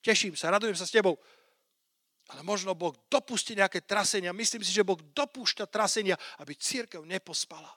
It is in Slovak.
teším sa, radujem sa s tebou. Ale možno Boh dopustí nejaké trasenia. Myslím si, že Boh dopúšťa trasenia, aby církev nepospala.